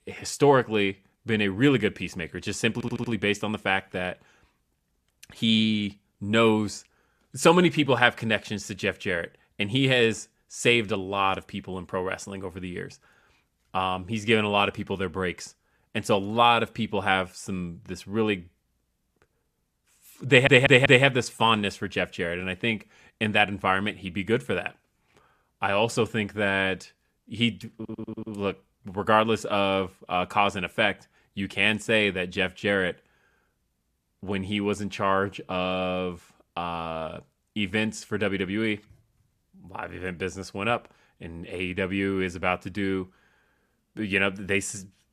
historically been a really good peacemaker, just simply based on the fact that he knows so many people have connections to Jeff Jarrett, and he has saved a lot of people in pro wrestling over the years. Um, he's given a lot of people their breaks, and so a lot of people have some this really they have this fondness for Jeff Jarrett, and I think in that environment he'd be good for that. I also think that he look regardless of uh, cause and effect you can say that Jeff Jarrett when he was in charge of uh, events for WWE live event business went up and aew is about to do you know they